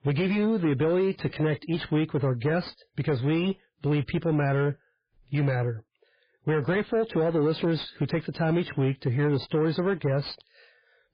we give you the ability to connect each week with our guest because we believe people matter, you matter. We are grateful to all the listeners who take the time each week to hear the stories of our guests.